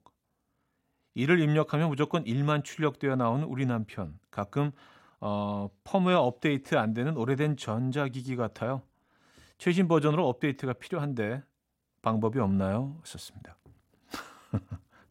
일을 입력하면 무조건 일만 출력되어 나오는 우리 남편. 가끔 어 펌웨어 업데이트 안 되는 오래된 전자 기기 같아요. 최신 버전으로 업데이트가 필요한데 방법이 없나요? 썼습니다.